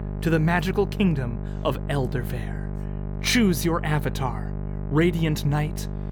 to the magical kingdom of Eldervair. Choose your avatar. Radiant Knight,